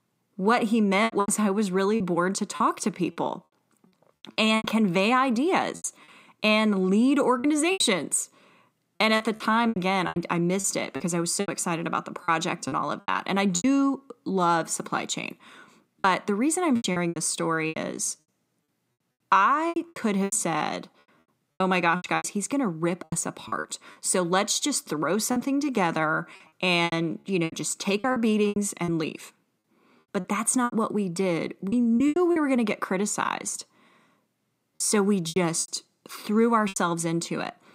what he meant was i was really born to talk to people and convey ideas and lead organizations and at the time again i, I missed it because i was so excited about the project and all of that and i do love supply chain but the reason i'm sharing this story is I could have said, Oh my gosh, guys, he's gonna rip us apart. So let's just throw something together and, you know, just take our beatings and leave. But that's not what we did. We knew we were gonna get criticized. So we just threw ourselves into it